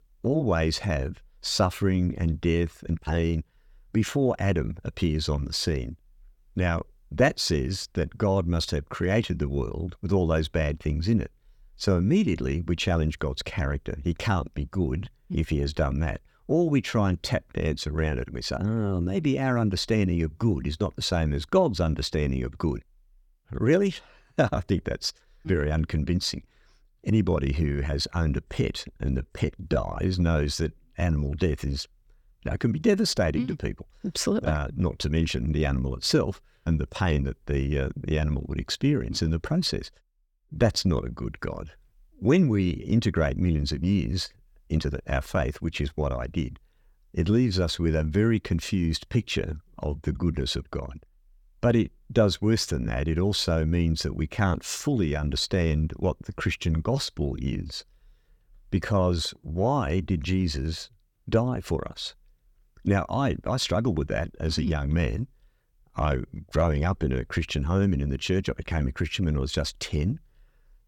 always have suffering and death and pain. Before Adam appears on the scene. Now, that says that God must have created the world with all those bad things in it. So immediately we challenge God's character. He can't be good mm-hmm. if he has done that. Or we try and tap dance around it and we say, oh, maybe our understanding of good is not the same as God's understanding of good. Really? I think that's very unconvincing. Anybody who has owned a pet and the pet dies knows that animal death is. Can be devastating mm, to people. Absolutely. Uh, not to mention the animal itself and the pain that the, uh, the animal would experience in the process. That's not a good God. When we integrate millions of years into the, our faith, which is what I did, it leaves us with a very confused picture of the goodness of God. But it does worse than that. It also means that we can't fully understand what the Christian gospel is. Because why did Jesus? Die for us. Now, I, I struggled with that as a young man. I growing up in a Christian home and in the church, I became a Christian when I was just ten,